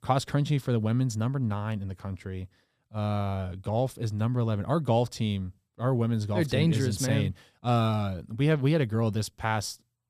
cross crunchy for the women's number nine in the country. Uh, golf is number 11. Our golf team, our women's golf team is insane. Man. Uh, we have, we had a girl this past.